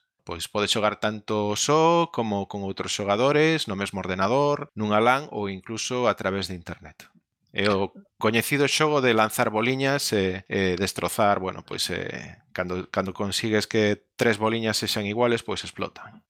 pois pode xogar tanto só so, como con outros xogadores, no mesmo ordenador, nun alán ou incluso a través de internet. É o coñecido xogo de lanzar boliñas e, eh, eh, destrozar, bueno, pois eh, cando, cando consigues que tres boliñas se xan iguales, pois explota.